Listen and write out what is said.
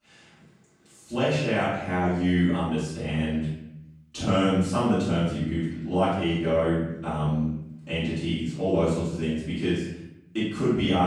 flesh out how you understand. Terms, some of the terms that you've like ego, um, entities, all those sorts of things, because it could be